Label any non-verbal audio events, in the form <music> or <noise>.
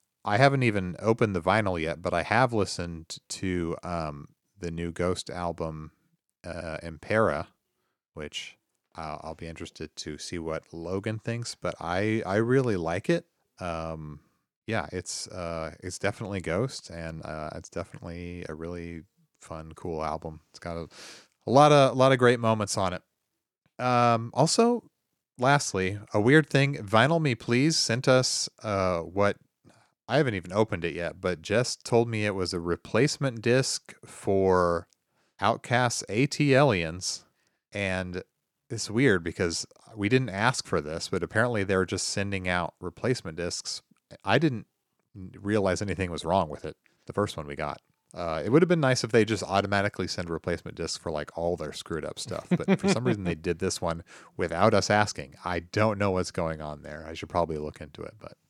i haven't even opened the vinyl yet but i have listened to um, the new ghost album uh, impera which uh, i'll be interested to see what logan thinks but i i really like it um yeah it's uh it's definitely ghost and uh it's definitely a really fun cool album it's got a lot of a lot of great moments on it um also lastly a weird thing vinyl me please sent us uh what i haven't even opened it yet but just told me it was a replacement disc for outcasts at aliens and it's weird because we didn't ask for this but apparently they're just sending out replacement discs i didn't realize anything was wrong with it the first one we got uh it would have been nice if they just automatically send replacement discs for like all their screwed up stuff but for some <laughs> reason they did this one without us asking i don't know what's going on there i should probably look into it but